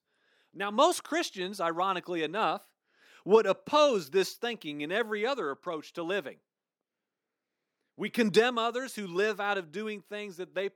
Now, most Christians, ironically enough, would oppose this thinking in every other approach to living. We condemn others who live out of doing things that they